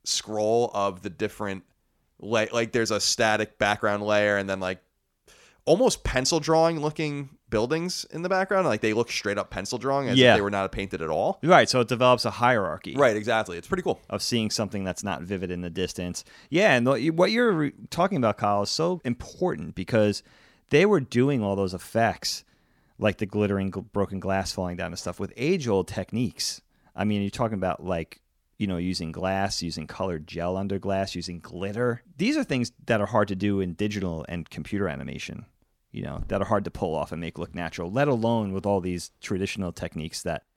scroll of the different. Like, like, there's a static background layer, and then, like, almost pencil drawing looking buildings in the background. Like, they look straight up pencil drawing as yeah. if they were not painted at all. Right. So, it develops a hierarchy. Right. Exactly. It's pretty cool. Of seeing something that's not vivid in the distance. Yeah. And th- what you're re- talking about, Kyle, is so important because they were doing all those effects, like the glittering gl- broken glass falling down and stuff with age old techniques. I mean, you're talking about like, you know, using glass, using colored gel under glass, using glitter—these are things that are hard to do in digital and computer animation. You know, that are hard to pull off and make look natural. Let alone with all these traditional techniques that